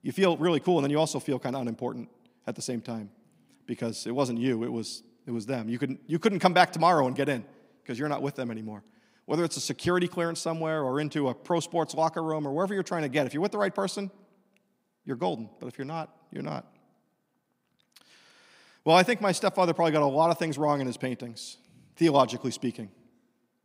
You feel really cool, and then you also feel kind of unimportant at the same time because it wasn't you, it was, it was them. You couldn't, you couldn't come back tomorrow and get in because you're not with them anymore. Whether it's a security clearance somewhere or into a pro sports locker room or wherever you're trying to get, if you're with the right person, you're golden. But if you're not, you're not. Well, I think my stepfather probably got a lot of things wrong in his paintings, theologically speaking.